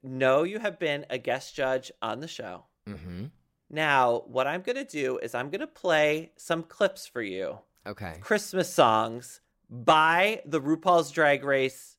know you have been a guest judge on the show mm-hmm Now what I'm gonna do is I'm gonna play some clips for you okay Christmas songs by the Rupaul's drag Race